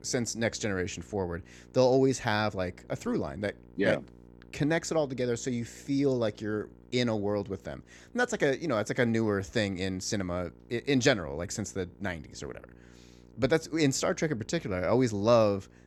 since next Generation forward they'll always have like a through line that yeah. like, connects it all together so you feel like you're in a world with them. And That's like a, you know, it's like a newer thing in cinema in, in general like since the 90s or whatever. But that's in Star Trek in particular, I always love